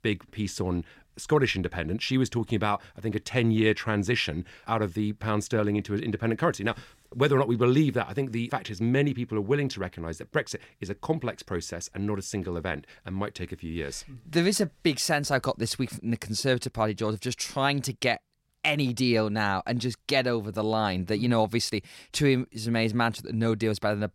big piece on Scottish independence, she was talking about, I think, a 10-year transition out of the pound sterling into an independent currency. Now, whether or not we believe that, I think the fact is many people are willing to recognise that Brexit is a complex process and not a single event and might take a few years. There is a big sense I got this week from the Conservative Party, George, of just trying to get... Any deal now and just get over the line that, you know, obviously Theresa May's mantra that no deal is better than a